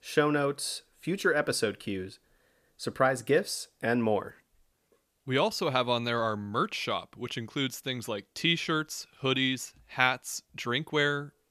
show notes, future episode cues, surprise gifts, and more. We also have on there our merch shop, which includes things like T-shirts, hoodies, hats, drinkware,